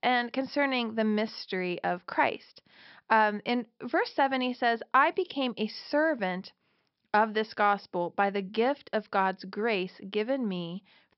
and concerning the mystery of Christ. Um, in verse 7, he says, I became a servant of this gospel by the gift of God's grace given me